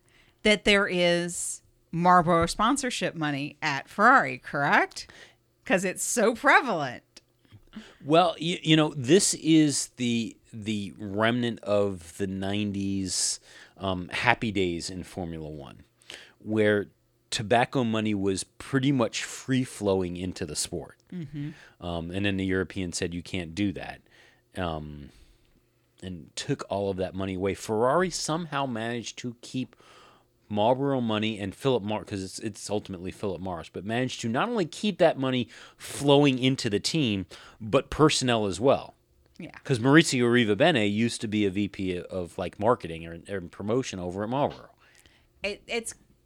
that there is Marlboro sponsorship money at Ferrari, correct? Because it's so prevalent. Well, you, you know, this is the, the remnant of the 90s um, happy days in Formula One. Where tobacco money was pretty much free flowing into the sport, mm-hmm. um, and then the Europeans said you can't do that, um, and took all of that money away. Ferrari somehow managed to keep Marlboro money and Philip Mar because it's it's ultimately Philip Morris, but managed to not only keep that money flowing into the team but personnel as well. Yeah, because Maurizio Arriba Bene used to be a VP of like marketing or, or promotion over at Marlboro. It, it's